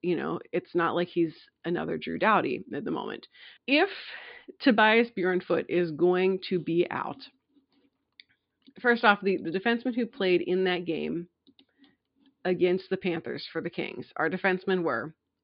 you know, it's not like he's another Drew Dowdy at the moment. If Tobias Burenfoot is going to be out, first off, the, the defensemen who played in that game against the Panthers for the Kings, our defensemen were.